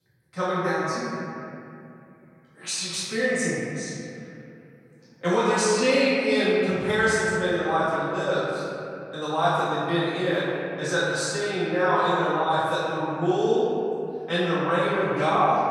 coming down to them. They're experiencing this. And what they're seeing in comparison to maybe the life they're lived and the life that they've been in is that they're seeing now in their life that the rule and the reign of God